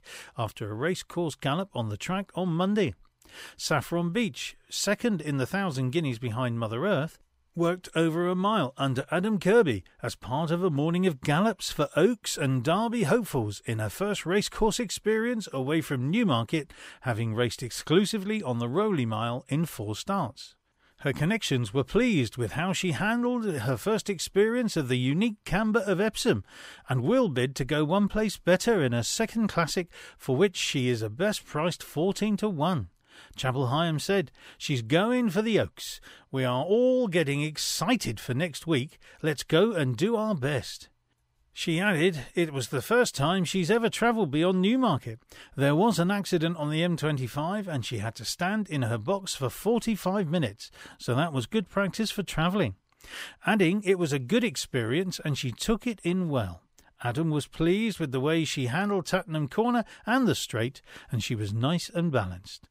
after a race course gallop on the track on Monday. Saffron Beach, second in the 1,000 guineas behind Mother Earth, Worked over a mile under Adam Kirby as part of a morning of gallops for Oaks and Derby hopefuls in her first racecourse experience away from Newmarket, having raced exclusively on the Rowley Mile in four starts. Her connections were pleased with how she handled her first experience of the unique camber of Epsom, and will bid to go one place better in a second classic for which she is a best-priced fourteen to one. Chappell-Hyam said she's going for the oaks we are all getting excited for next week let's go and do our best she added it was the first time she's ever travelled beyond newmarket there was an accident on the m twenty five and she had to stand in her box for forty five minutes so that was good practice for travelling adding it was a good experience and she took it in well adam was pleased with the way she handled tattenham corner and the straight and she was nice and balanced.